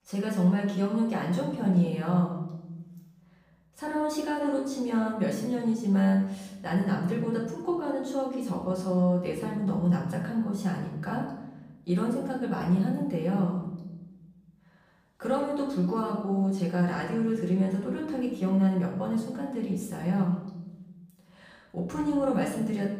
제가 정말 기억력이 안 좋은 편이에요. 살아온 시간으로 치면 몇십 년이지만 나는 남들보다 품고 가는 추억이 적어서 내 삶은 너무 납작한 것이 아닐까? 이런 생각을 많이 하는데요. 그럼에도 불구하고 제가 라디오를 들으면서 또렷하게 기억나는 몇 번의 순간들이 있어요. 오프닝으로